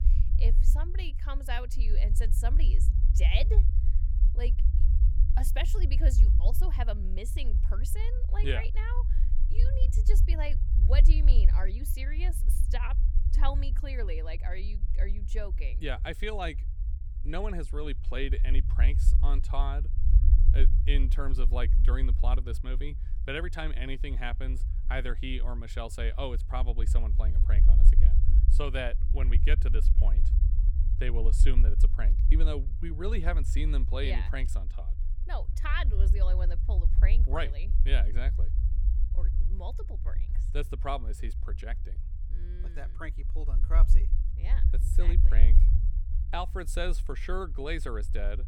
if somebody comes out to you and said somebody is dead like especially because you also have a missing person like yeah. right now you need to just be like what do you mean are you serious stop tell me clearly like are you are you joking yeah i feel like no one has really played any pranks on todd in terms of like during the plot of this movie but every time anything happens either he or michelle say oh it's probably someone playing a prank on us again so that when we get to this point they will assume that it's a prank even though we really haven't seen them play yeah. any pranks on todd no todd was the only one that pulled a prank right really. yeah exactly or multiple pranks that's the problem is he's projecting mm. like that prank he pulled on cropsy yeah a exactly. silly prank alfred says for sure glazer is dead